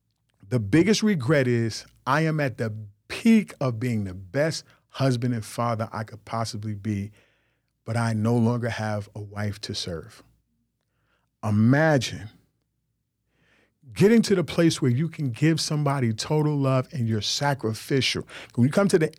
the biggest regret is I am at the peak of being the best husband and father I could possibly be, but I no longer have a wife to serve. Imagine. Getting to the place where you can give somebody total love and you're sacrificial. When you come to the